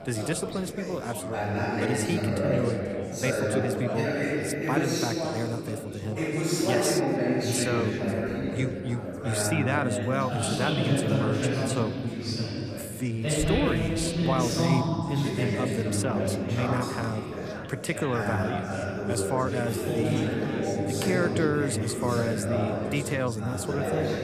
does he discipline his people? Absolutely. But is he continually faithful to his people in spite of the fact that they are not faithful to him? Yes. And mm-hmm. so, you you you see that as well and so that begins to emerge and so the stories while they in and of themselves may not have particular value as far as the the characters as far as the details and that sort of thing